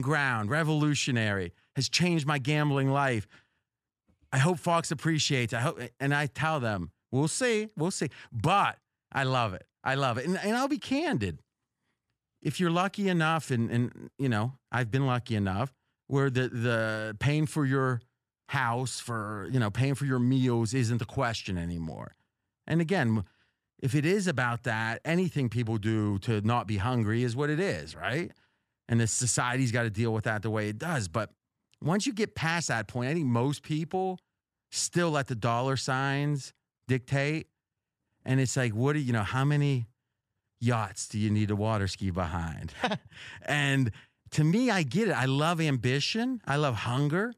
ground, revolutionary, has changed my gambling life. i hope fox appreciates it. and i tell them, we'll see, we'll see, but i love it. i love it. and, and i'll be candid. if you're lucky enough, and, and you know, i've been lucky enough, where the, the paying for your house, for, you know, paying for your meals isn't the question anymore. and again, If it is about that, anything people do to not be hungry is what it is, right? And the society's got to deal with that the way it does. But once you get past that point, I think most people still let the dollar signs dictate. And it's like, what do you know? How many yachts do you need to water ski behind? And to me, I get it. I love ambition. I love hunger,